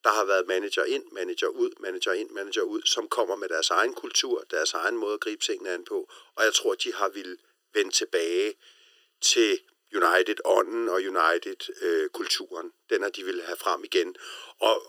der har været manager ind, manager ud, manager ind, manager ud, som kommer med deres egen kultur, deres egen måde at gribe tingene an på. Og jeg tror, de har ville vende tilbage til. United-ånden og United-kulturen. Øh, den er de ville have frem igen. Og,